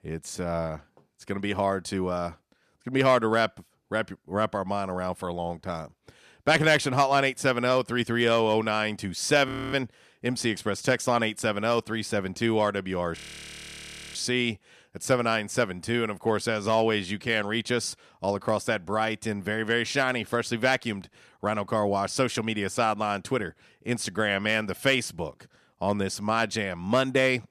it's uh it's gonna be hard to uh it's gonna be hard to wrap Wrap, wrap our mind around for a long time. Back in action, hotline 870 330 MC Express text line 870-372-RWRC at 7972. And, of course, as always, you can reach us all across that bright and very, very shiny, freshly vacuumed Rhino Car Wash social media sideline, Twitter, Instagram, and the Facebook on this My Jam Monday.